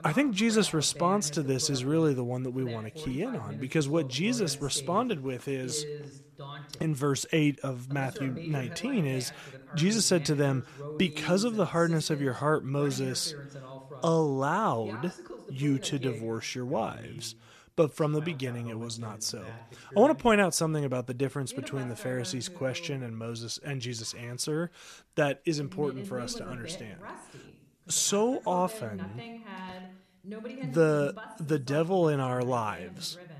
i think jesus response to this is really the one that we want to key in on because what jesus responded with is in verse 8 of matthew 19 is jesus said to them because of the hardness of your heart moses allowed you to divorce your wives but from the beginning it was not so. I want to point out something about the difference between the pharisees' question and Moses and Jesus answer that is important for us to understand. So often the the devil in our lives,